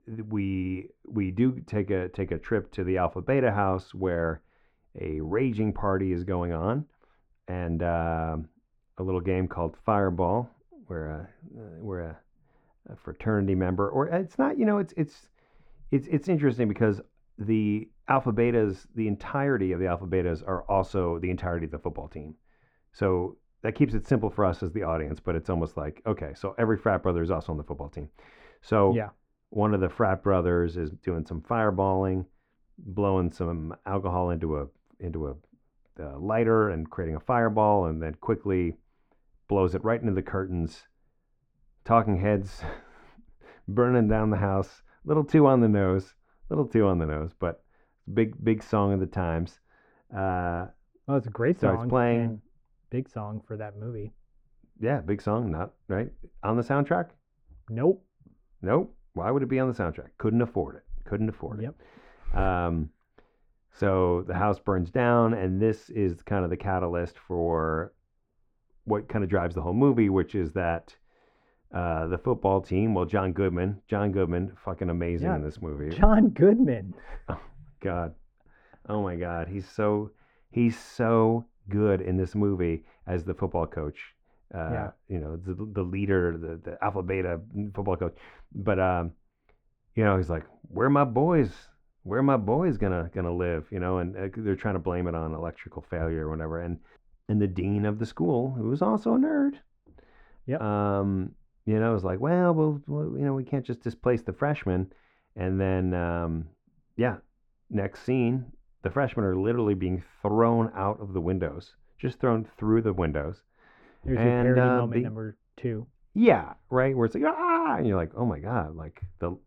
we we do take a take a trip to the Alpha Beta House where a raging party is going on, and uh, a little game called Fireball, where we're, a, we're a, a fraternity member or it's not you know it's it's it's it's interesting because. The Alpha betas, the entirety of the Alpha betas are also the entirety of the football team. So that keeps it simple for us as the audience, but it's almost like, okay, so every frat brother is also on the football team. So yeah, one of the frat brothers is doing some fireballing, blowing some alcohol into a into a, a lighter and creating a fireball, and then quickly blows it right into the curtains, talking heads, burning down the house, little two on the nose. A little two on the nose, but it's a big, big song of the times. Uh Oh, it's a great starts song. it's playing. Man, big song for that movie. Yeah, big song. Not right on the soundtrack. Nope. Nope. Why would it be on the soundtrack? Couldn't afford it. Couldn't afford it. Yep. Um. So the house burns down. And this is kind of the catalyst for what kind of drives the whole movie, which is that. Uh, the football team. Well, John Goodman. John Goodman. Fucking amazing yeah. in this movie. John Goodman. Oh god. Oh my god. He's so he's so good in this movie as the football coach. Uh, yeah. You know the, the leader the, the alpha beta football coach. But um, you know he's like where are my boys where are my boys gonna gonna live you know and they're trying to blame it on electrical failure or whatever and and the dean of the school who was also a nerd. Yeah. Um. You know, it's was like, well, we'll, "Well, you know, we can't just displace the freshmen." And then, um, yeah, next scene, the freshmen are literally being thrown out of the windows, just thrown through the windows. There's and, your parody uh, moment the, number two. Yeah, right, where it's like, "Ah!" and you're like, "Oh my god!" Like the